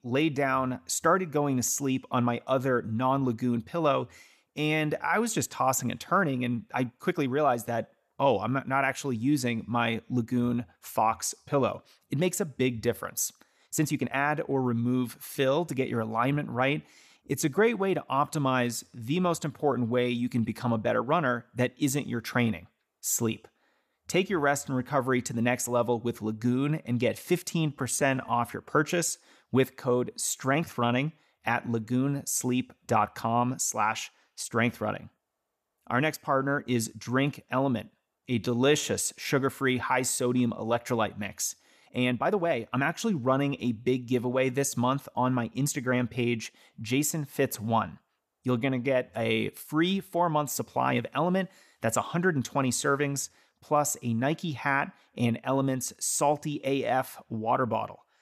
laid down started going to sleep on my other non-lagoon pillow and i was just tossing and turning and i quickly realized that oh i'm not actually using my lagoon fox pillow it makes a big difference since you can add or remove fill to get your alignment right, it's a great way to optimize the most important way you can become a better runner that isn't your training, sleep. Take your rest and recovery to the next level with Lagoon and get 15% off your purchase with code strengthrunning at lagoonsleep.com/strengthrunning. Our next partner is Drink Element, a delicious, sugar-free, high-sodium electrolyte mix. And by the way, I'm actually running a big giveaway this month on my Instagram page JasonFits1. You're going to get a free 4-month supply of Element, that's 120 servings, plus a Nike hat and Element's Salty AF water bottle.